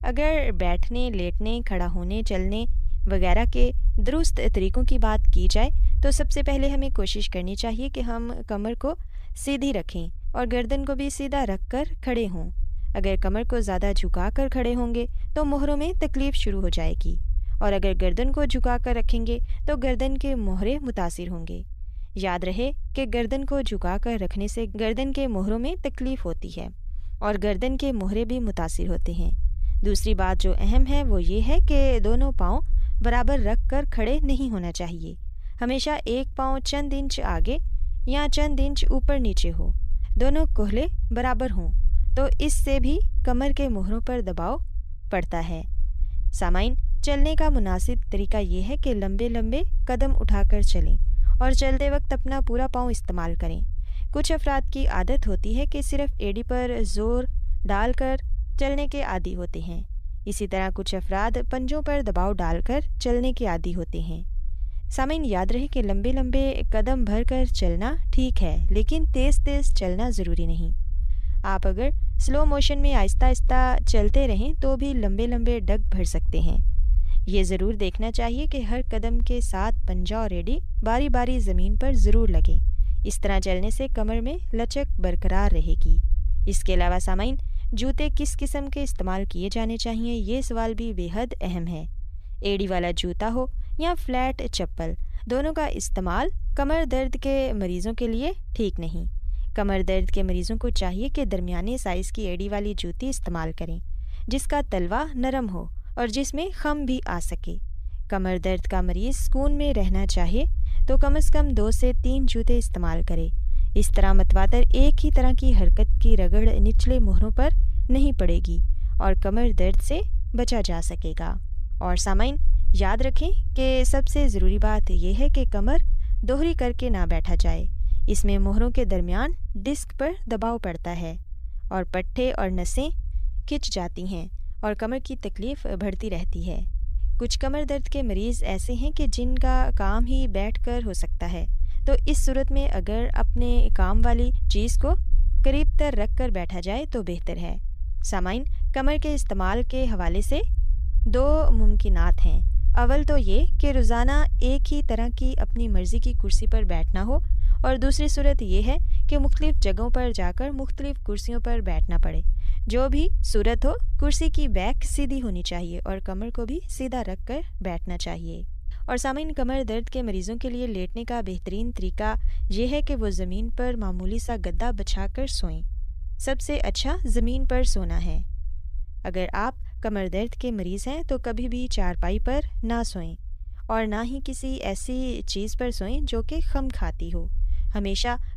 اگر بیٹھنے لیٹنے کھڑا ہونے چلنے وغیرہ کے درست طریقوں کی بات کی جائے تو سب سے پہلے ہمیں کوشش کرنی چاہیے کہ ہم کمر کو سیدھی رکھیں اور گردن کو بھی سیدھا رکھ کر کھڑے ہوں اگر کمر کو زیادہ جھکا کر کھڑے ہوں گے تو مہروں میں تکلیف شروع ہو جائے گی اور اگر گردن کو جھکا کر رکھیں گے تو گردن کے مہرے متاثر ہوں گے یاد رہے کہ گردن کو جھکا کر رکھنے سے گردن کے مہروں میں تکلیف ہوتی ہے اور گردن کے مہرے بھی متاثر ہوتے ہیں دوسری بات جو اہم ہے وہ یہ ہے کہ دونوں پاؤں برابر رکھ کر کھڑے نہیں ہونا چاہیے ہمیشہ ایک پاؤں چند انچ آگے یا چند انچ اوپر نیچے ہو دونوں کوہلے برابر ہوں تو اس سے بھی کمر کے مہروں پر دباؤ پڑتا ہے سامائن چلنے کا مناسب طریقہ یہ ہے کہ لمبے لمبے قدم اٹھا کر چلیں اور چلتے وقت اپنا پورا پاؤں استعمال کریں کچھ افراد کی عادت ہوتی ہے کہ صرف ایڈی پر زور ڈال کر چلنے کے عادی ہوتے ہیں اسی طرح کچھ افراد پنجوں پر دباؤ ڈال کر چلنے کے عادی ہوتے ہیں سامعین یاد رہے کہ لمبے لمبے قدم بھر کر چلنا ٹھیک ہے لیکن تیز تیز چلنا ضروری نہیں آپ اگر سلو موشن میں آہستہ آہستہ چلتے رہیں تو بھی لمبے لمبے ڈگ بھر سکتے ہیں یہ ضرور دیکھنا چاہیے کہ ہر قدم کے ساتھ پنجہ اور ایڈی باری باری زمین پر ضرور لگے اس طرح چلنے سے کمر میں لچک برقرار رہے گی اس کے علاوہ سامعین جوتے کس قسم کے استعمال کیے جانے چاہیے یہ سوال بھی بے حد اہم ہے ایڈی والا جوتا ہو یا فلیٹ چپل دونوں کا استعمال کمر درد کے مریضوں کے لیے ٹھیک نہیں کمر درد کے مریضوں کو چاہیے کہ درمیانے سائز کی ایڈی والی جوتی استعمال کریں جس کا تلوہ نرم ہو اور جس میں خم بھی آ سکے کمر درد کا مریض سکون میں رہنا چاہے تو کم از کم دو سے تین جوتے استعمال کرے اس طرح متواتر ایک ہی طرح کی حرکت کی رگڑ نچلے مہروں پر نہیں پڑے گی اور کمر درد سے بچا جا سکے گا اور سامعین یاد رکھیں کہ سب سے ضروری بات یہ ہے کہ کمر دوہری کر کے نہ بیٹھا جائے اس میں مہروں کے درمیان ڈسک پر دباؤ پڑتا ہے اور پٹھے اور نسیں کھنچ جاتی ہیں اور کمر کی تکلیف بڑھتی رہتی ہے کچھ کمر درد کے مریض ایسے ہیں کہ جن کا کام ہی بیٹھ کر ہو سکتا ہے تو اس صورت میں اگر اپنے کام والی چیز کو قریب تر رکھ کر بیٹھا جائے تو بہتر ہے سامعین کمر کے استعمال کے حوالے سے دو ممکنات ہیں اول تو یہ کہ روزانہ ایک ہی طرح کی اپنی مرضی کی کرسی پر بیٹھنا ہو اور دوسری صورت یہ ہے کہ مختلف جگہوں پر جا کر مختلف کرسیوں پر بیٹھنا پڑے جو بھی صورت ہو کرسی کی بیک سیدھی ہونی چاہیے اور کمر کو بھی سیدھا رکھ کر بیٹھنا چاہیے اور سامعین کمر درد کے مریضوں کے لیے لیٹنے کا بہترین طریقہ یہ ہے کہ وہ زمین پر معمولی سا گدہ بچھا کر سوئیں سب سے اچھا زمین پر سونا ہے اگر آپ کمر درد کے مریض ہیں تو کبھی بھی چارپائی پر نہ سوئیں اور نہ ہی کسی ایسی چیز پر سوئیں جو کہ خم کھاتی ہو ہمیشہ